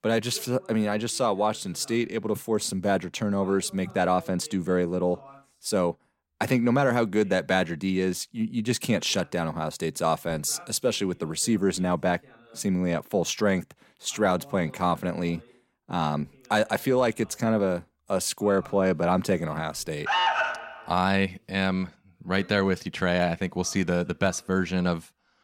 But I just, I mean, I just saw Washington State able to force some Badger turnovers, make that offense do very little. So I think no matter how good that Badger D is, you, you just can't shut down Ohio State's offense, especially with the receivers now back seemingly at full strength. Stroud's playing confidently. Um, I, I feel like it's kind of a a square play, but I'm taking Ohio State. I am right there with you, Trey. I think we'll see the the best version of